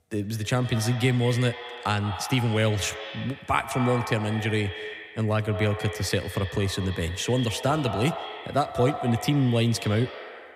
it was the Champions League game, wasn't it? And Stephen Welsh back from long-term injury and Lager Bielka to settle for a place on the bench. So, understandably, at that point when the team lines came out,